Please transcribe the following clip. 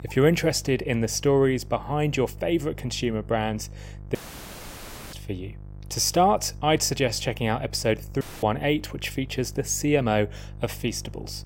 If you're interested in the stories behind your favorite consumer brands, this podcast for you. To start, I'd suggest checking out episode 318 which features the CMO of Feastables.